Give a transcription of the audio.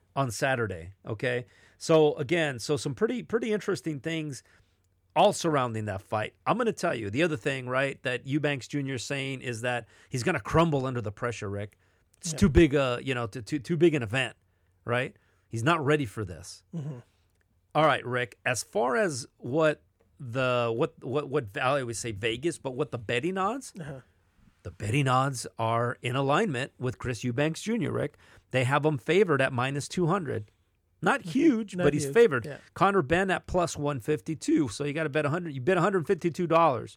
on Saturday. Okay. So again, so some pretty, pretty interesting things all surrounding that fight. I'm gonna tell you the other thing, right, that Eubanks Jr. is saying is that he's gonna crumble under the pressure, Rick. It's yeah. too big a, you know, too too big an event, right? He's not ready for this. Mm-hmm. All right, Rick. As far as what the, what, what, what value we say Vegas, but what the betting odds, uh-huh. the betting odds are in alignment with Chris Eubanks Jr., Rick. They have him favored at minus 200. Not mm-hmm. huge, not but he's huge. favored. Yeah. Connor Ben at plus 152. So you got to bet 100. You bet